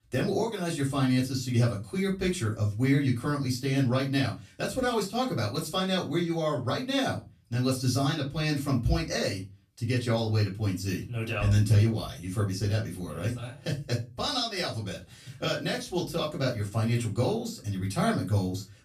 Then we'll organize your finances so you have a clear picture of where you currently stand right now. That's what I always talk about. Let's find out where you are right now. Then let's design a plan from point A to get you all the way to point Z. No doubt. And then tell you why. You've heard me say that before, right? Pun on the alphabet. Uh, next, we'll talk about your financial goals and your retirement goals.